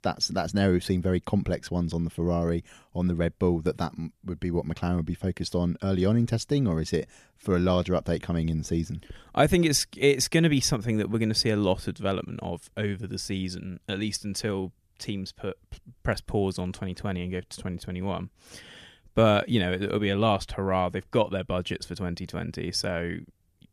that's that's an area we've seen very complex ones on the Ferrari, on the Red Bull that that would be what McLaren would be focused on early on in testing or is it for a larger update coming in the season? I think it's it's going to be something that we're going to see a lot of development of over the season at least until Teams put p- press pause on 2020 and go to 2021, but you know it will be a last hurrah. They've got their budgets for 2020, so